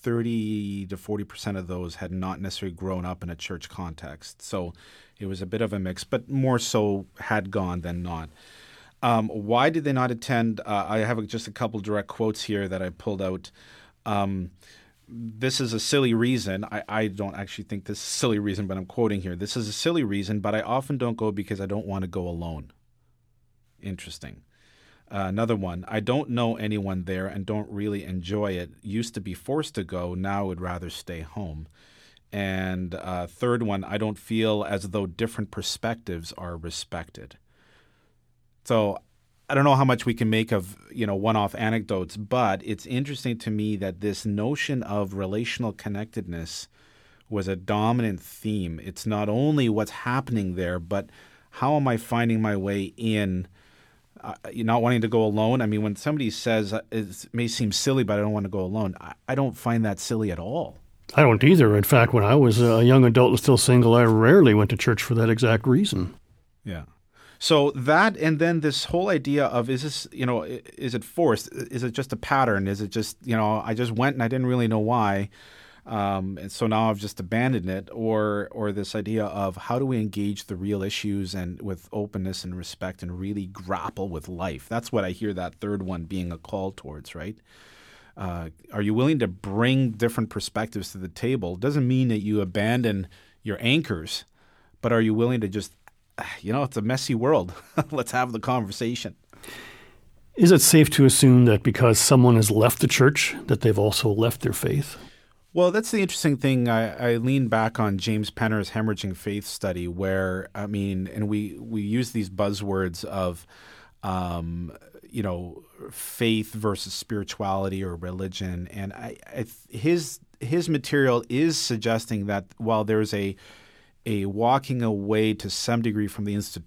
30 to 40% of those had not necessarily grown up in a church context. So it was a bit of a mix, but more so had gone than not. Um, why did they not attend? Uh, I have just a couple direct quotes here that I pulled out. Um, this is a silly reason. I, I don't actually think this is a silly reason, but I'm quoting here. This is a silly reason, but I often don't go because I don't want to go alone interesting uh, another one i don't know anyone there and don't really enjoy it used to be forced to go now i'd rather stay home and uh, third one i don't feel as though different perspectives are respected so i don't know how much we can make of you know one off anecdotes but it's interesting to me that this notion of relational connectedness was a dominant theme it's not only what's happening there but how am i finding my way in uh, you not wanting to go alone. I mean, when somebody says it may seem silly, but I don't want to go alone. I, I don't find that silly at all. I don't either. In fact, when I was a young adult and still single, I rarely went to church for that exact reason. Yeah. So that, and then this whole idea of is this, you know, is it forced? Is it just a pattern? Is it just, you know, I just went and I didn't really know why. Um, and so now i've just abandoned it or, or this idea of how do we engage the real issues and with openness and respect and really grapple with life that's what i hear that third one being a call towards right uh, are you willing to bring different perspectives to the table doesn't mean that you abandon your anchors but are you willing to just you know it's a messy world let's have the conversation is it safe to assume that because someone has left the church that they've also left their faith well, that's the interesting thing. I, I lean back on James Penner's hemorrhaging faith study, where I mean, and we, we use these buzzwords of, um, you know, faith versus spirituality or religion, and I, I, his his material is suggesting that while there is a a walking away to some degree from the